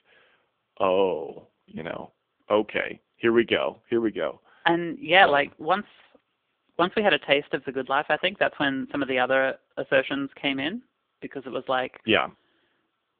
oh, you know, okay, here we go, here we go. And yeah, so. like once once we had a taste of the good life i think that's when some of the other assertions came in because it was like yeah